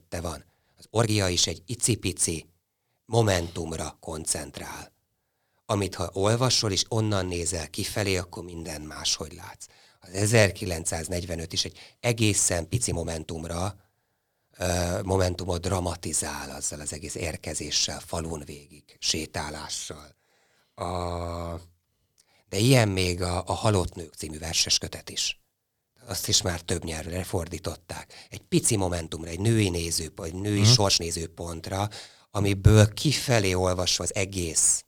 van. Az orgia is egy icipici momentumra koncentrál. Amit ha olvasol és onnan nézel kifelé, akkor minden máshogy látsz. Az 1945 is egy egészen pici momentumra, momentumot dramatizál azzal az egész érkezéssel, falun végig, sétálással. A... De ilyen még a, a Halott Nők című verses kötet is azt is már több nyelvre fordították, egy pici momentumra, egy női, nézőpont, egy női hmm. sors nézőpontra, vagy női sorsnézőpontra, amiből kifelé olvasva az egész